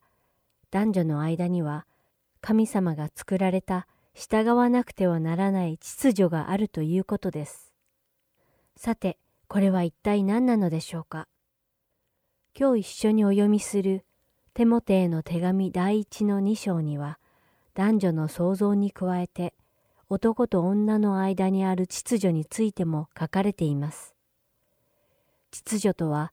、男女の間には神様が作られた従わなくてはならない秩序があるということです。さて、これは一体何なのでしょうか今日一緒にお読みする手モてへの手紙第一の二章には男女の創造に加えて男と女の間にある秩序についても書かれています。秩序とは